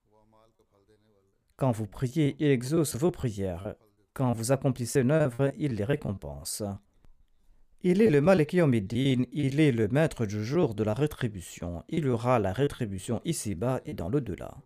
Quand vous priez, il exauce vos prières. Quand vous accomplissez une œuvre, il les récompense. Il est le Maliki il est le maître du jour de la rétribution, il aura la rétribution ici-bas et dans l'au-delà.